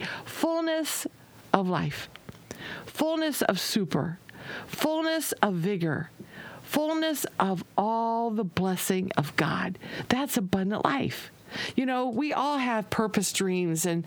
fullness of life, fullness of super, fullness of vigor, fullness of all the blessing of God. That's abundant life. You know, we all have purpose dreams and